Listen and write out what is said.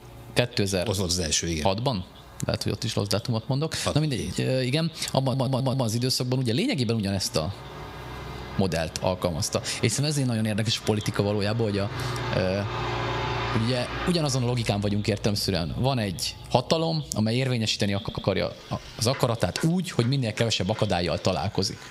2006-ban, lehet, hogy ott is rossz dátumot mondok. Na mindegy, igen, abban az időszakban ugye lényegében ugyanezt a modellt alkalmazta. És szerintem ez egy nagyon érdekes a politika valójában, hogy, a, e, hogy ugye ugyanazon a logikán vagyunk értelemszerűen. Van egy hatalom, amely érvényesíteni akarja az akaratát úgy, hogy minél kevesebb akadályjal találkozik.